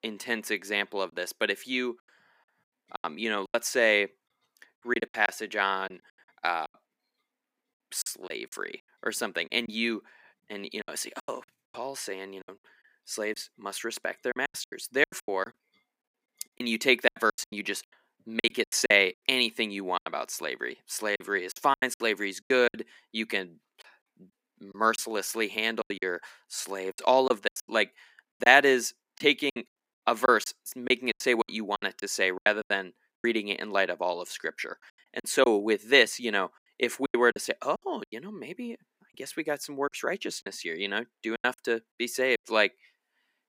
intense example of this, but if you, um, you know, let's say read a passage on uh, slavery or something, and you, and you know, see, oh, Paul's saying, you know, slaves must respect their masters. Therefore, and you take that verse and you just make it say anything you want about slavery. Slavery is fine, slavery is good. You can mercilessly handle your slaves. All of this like that is taking a verse, making it say what you want it to say rather than reading it in light of all of scripture. And so with this, you know, if we were to say, oh, you know, maybe I guess we got some works righteousness here, you know, do enough to be saved like